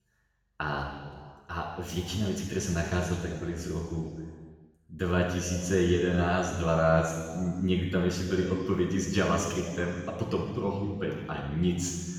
a, a většina věcí, které jsem nacházel, tak byly z roku 2011, 2012, někdy tam ještě byly odpovědi s Javascriptem a potom prohlubeň a nic.